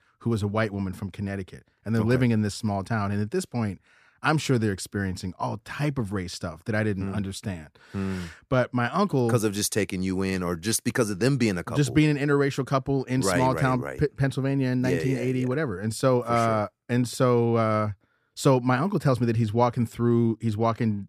who was a white woman from connecticut and they're okay. living in this small town and at this point i'm sure they're experiencing all type of race stuff that i didn't mm. understand mm. but my uncle cuz of just taking you in or just because of them being a couple just being an interracial couple in right, small right, town right. P- pennsylvania in 1980 yeah, yeah, yeah. whatever and so For uh sure. and so uh so my uncle tells me that he's walking through, he's walking